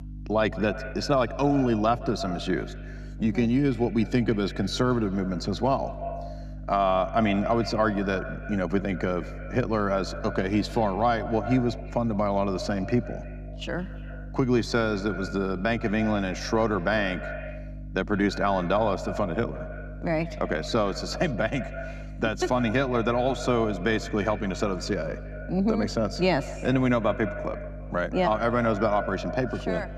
like, that's, it's not like only leftism is used you mm-hmm. can use what we think of as conservative movements as well uh, i mean i would argue that you know if we think of hitler as okay he's far right well he was funded by a lot of the same people sure quigley says it was the bank of england and schroeder bank that produced Alan Dallas that funded Hitler, right. Okay, so it's the same bank that's funding Hitler that also is basically helping to set up the CIA. Mm-hmm. that makes sense. Yes. and then we know about Paperclip, right Yeah everybody knows about operation Paperclip. Sure.